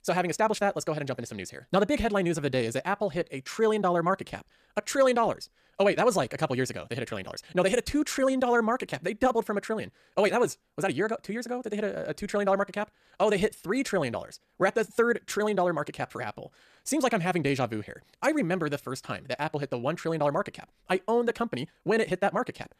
So, having established that, let's go ahead and jump into some news here. Now, the big headline news of the day is that Apple hit a trillion dollar market cap, a trillion dollars oh wait that was like a couple years ago they hit a trillion dollars no they hit a two trillion dollar market cap they doubled from a trillion oh wait that was was that a year ago two years ago that they hit a, a two trillion dollar market cap oh they hit three trillion dollars we're at the third trillion dollar market cap for apple seems like i'm having deja vu here i remember the first time that apple hit the one trillion dollar market cap i owned the company when it hit that market cap